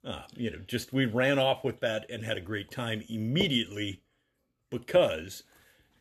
Uh, you know, just we ran off with that and had a great time immediately, because